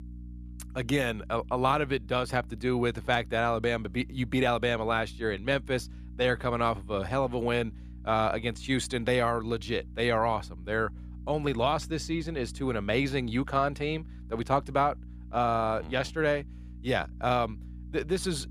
Again, a, a lot of it does have to do with the fact that Alabama—you be, beat Alabama last year in Memphis. They are coming off of a hell of a win uh, against Houston. They are legit. They are awesome. Their only loss this season is to an amazing UConn team that we talked about uh, yesterday. Yeah, um, th- this is